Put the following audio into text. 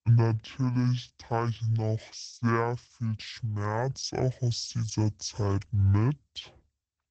natürlich trage ich noch sehr viel Schmerz auch aus dieser Zeit mit